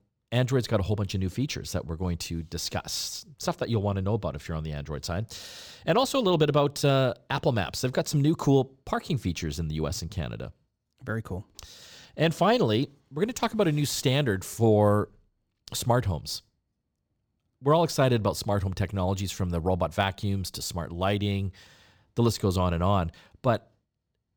Android's got a whole bunch of new features that we're going to discuss stuff that you'll want to know about if you're on the Android side. And also a little bit about uh, Apple Maps. They've got some new cool parking features in the US and Canada. Very cool. And finally, we're going to talk about a new standard for smart homes. We're all excited about smart home technologies from the robot vacuums to smart lighting. The list goes on and on. But